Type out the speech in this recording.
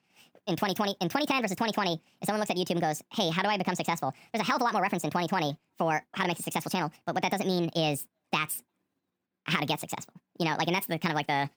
in 2010 versus 2020, if someone looks at YouTube and goes, Hey, how do I become successful? There's a hell of a lot more reference in 2020 for how to make a successful channel. But what that doesn't mean is that's how to get successful. You know, like and that's the kind of like the